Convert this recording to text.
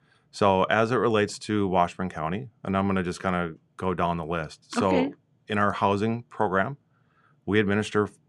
So as it relates to Washburn County, and I'm going to just kind of go down the list so okay. in our housing program we administer